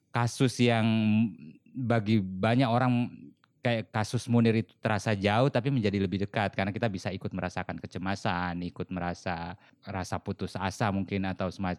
kasus yang bagi banyak orang kayak kasus munir itu terasa jauh tapi menjadi lebih dekat karena kita bisa ikut merasakan kecemasan, ikut merasa rasa putus asa mungkin atau